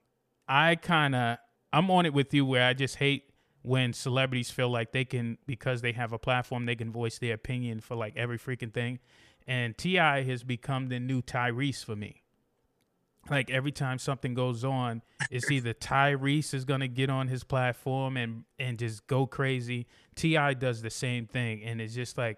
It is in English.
i kind of i'm on it with you where i just hate when celebrities feel like they can because they have a platform they can voice their opinion for like every freaking thing and ti has become the new tyrese for me like every time something goes on it's either tyrese is going to get on his platform and, and just go crazy ti does the same thing and it's just